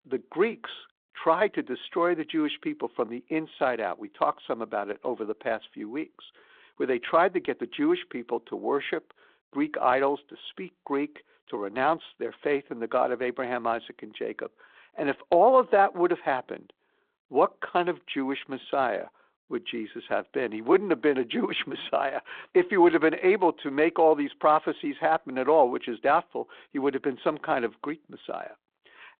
the Greeks. Tried to destroy the Jewish people from the inside out. We talked some about it over the past few weeks, where they tried to get the Jewish people to worship Greek idols, to speak Greek, to renounce their faith in the God of Abraham, Isaac, and Jacob. And if all of that would have happened, what kind of Jewish Messiah would Jesus have been? He wouldn't have been a Jewish Messiah. If he would have been able to make all these prophecies happen at all, which is doubtful, he would have been some kind of Greek Messiah.